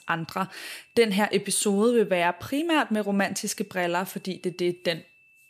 andre. Den her episode vil være primært med romantiske briller, fordi det, det er den